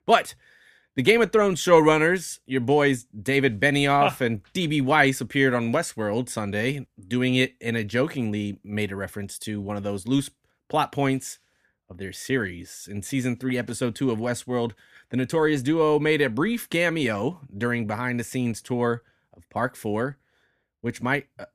But the Game of Thrones showrunners, your boys David Benioff and D.B. Weiss, appeared on Westworld Sunday, doing it in a jokingly made a reference to one of those loose plot points of their series. In season three, episode two of Westworld, the notorious duo made a brief cameo during behind the scenes tour of Park Four. Which might